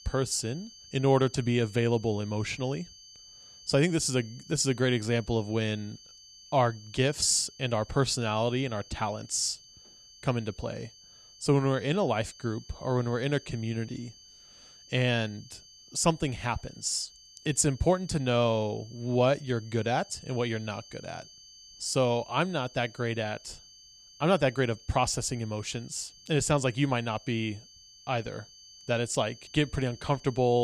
person in order to be available emotionally so i think this is a this is a great example of when our gifts and our personality and our talents come into play so when we're in a life group or when we're in a community and something happens it's important to know what you're good at and what you're not good at. So, I'm not that great at I'm not that great at processing emotions, and it sounds like you might not be either. That it's like get pretty